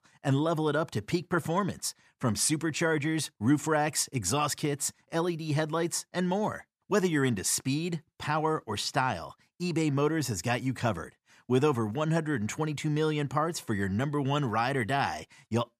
and level it up to peak performance from superchargers, roof racks, exhaust kits, LED headlights, and more. Whether you're into speed, power, or style, eBay Motors has got you covered. With over 122 million parts for your number one ride or die, you'll